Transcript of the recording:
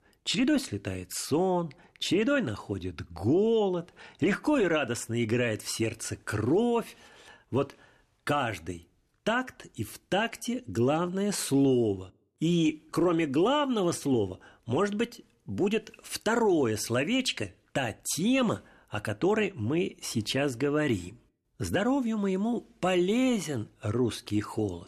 Чередой слетает сон, чередой находит голод, легко и радостно играет в сердце кровь. Вот каждый такт и в такте главное слово. И кроме главного слова может быть будет второе словечко, та тема, о которой мы сейчас говорим. Здоровью моему полезен русский